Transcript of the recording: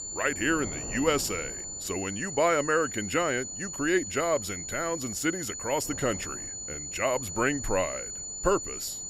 right here in the USA. So when you buy American Giant, you create jobs in towns and cities across the country, and jobs bring pride, purpose.